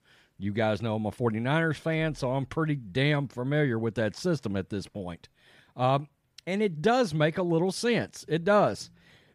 You guys know I'm a 49ers fan, so I'm pretty damn familiar with that system at this point. Um, and it does make a little sense. It does.